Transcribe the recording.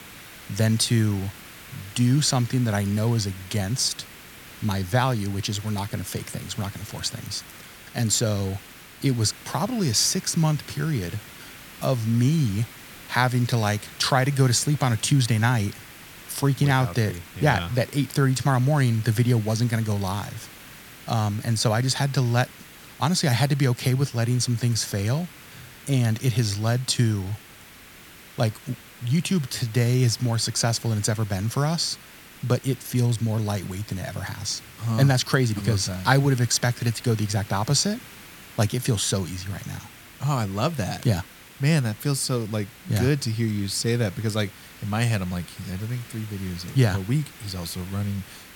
than to do something that I know is against my value, which is we're not gonna fake things, we're not gonna force things. And so it was probably a six-month period of me having to like try to go to sleep on a Tuesday night, freaking Without out that me, yeah. yeah, that 8 30 tomorrow morning the video wasn't gonna go live. Um, and so I just had to let honestly, I had to be okay with letting some things fail. And it has led to like YouTube today is more successful than it's ever been for us. But it feels more lightweight than it ever has, huh. and that's crazy because I, that. I would have expected it to go the exact opposite. Like it feels so easy right now. Oh, I love that. Yeah, man, that feels so like yeah. good to hear you say that because like in my head, I'm like, he's editing three videos yeah. a week. He's also running,